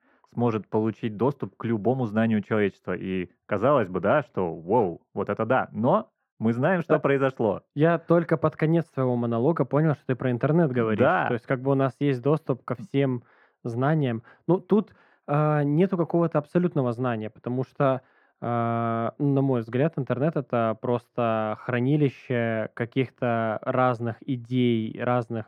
сможет получить доступ к любому знанию человечества. И казалось бы, да, что вау, вот это да. Но мы знаем, что да. произошло. Я только под конец своего монолога понял, что ты про интернет говоришь. Да, то есть как бы у нас есть доступ ко всем знаниям. Но тут э, нету какого-то абсолютного знания, потому что на мой взгляд, интернет это просто хранилище каких-то разных идей,